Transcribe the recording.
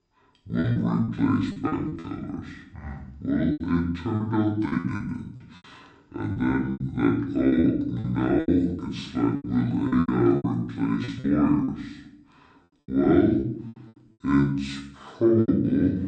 will replace bank tellers mm. well it turned out they didn't and then that oh now it's like will ai replace lawyers well it's probable